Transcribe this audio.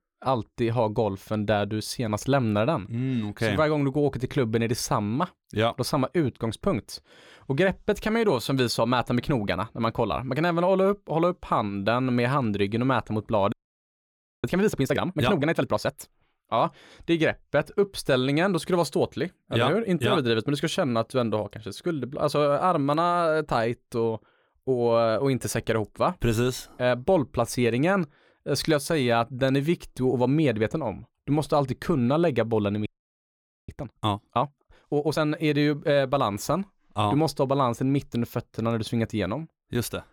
alltid ha golfen där du senast lämnar den. Mm, okay. Så varje gång du går och åker till klubben är det samma, ja. samma utgångspunkt. Och greppet kan man ju då, som vi sa, mäta med knogarna när man kollar. Man kan även hålla upp, hålla upp handen med handryggen och mäta mot bladet, det kan vi visa på Instagram. Men ja. knogarna är ett väldigt bra sätt. Ja, det är greppet. Uppställningen, då ska du vara ståtlig. Eller ja, hur? Inte ja. överdrivet, men du ska känna att du ändå har kanske skulder, alltså armarna tajt och, och, och inte säckar ihop, va? Precis. Eh, bollplaceringen eh, skulle jag säga att den är viktig att vara medveten om. Du måste alltid kunna lägga bollen i mitten. Ja. Ja. Och, och sen är det ju eh, balansen. Ja. Du måste ha balansen mitten under fötterna när du svingat igenom. Just det. Eh,